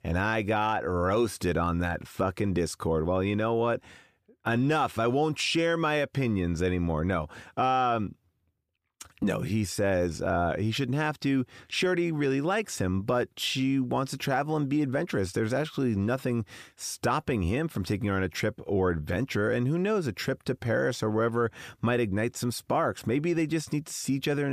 And I got roasted on that fucking Discord. Well, you know what? Enough, I won't share my opinions anymore, no. Um no, he says uh, he shouldn't have to. Sure, he really likes him, but she wants to travel and be adventurous. There's actually nothing stopping him from taking her on a trip or adventure, and who knows, a trip to Paris or wherever might ignite some sparks. Maybe they just need to see each other